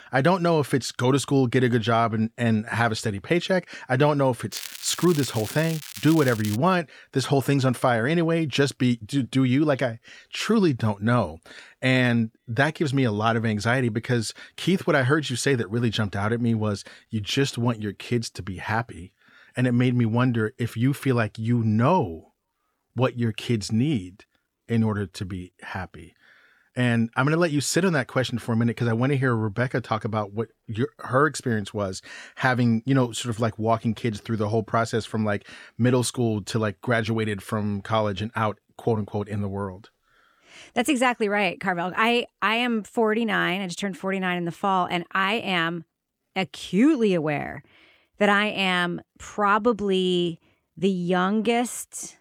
I don't know if it's go to school, get a good job and and have a steady paycheck. I don't know if it's screw this whole thing, do whatever you want. This whole thing's on fire anyway. Just be do, do you like I truly don't know. And that gives me a lot of anxiety because Keith, what I heard you say that really jumped out at me was you just want your kids to be happy. And it made me wonder if you feel like you know what your kids need in order to be happy. And I'm going to let you sit on that question for a minute because I want to hear Rebecca talk about what your, her experience was having, you know, sort of like walking kids through the whole process from like middle school to like graduated from college and out, quote unquote, in the world. That's exactly right, Carvel. I, I am 49. I just turned 49 in the fall. And I am acutely aware that I am probably the youngest